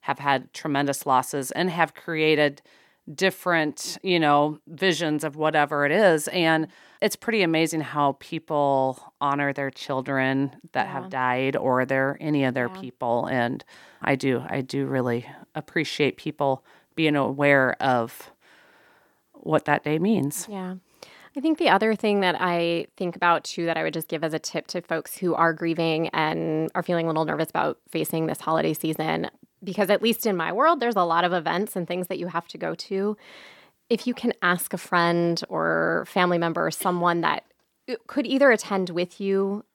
have had tremendous losses and have created different, you know, visions of whatever it is. And it's pretty amazing how people honor their children that yeah. have died or their any other yeah. people. And I do, I do really appreciate people being aware of what that day means. Yeah i think the other thing that i think about too that i would just give as a tip to folks who are grieving and are feeling a little nervous about facing this holiday season because at least in my world there's a lot of events and things that you have to go to if you can ask a friend or family member or someone that could either attend with you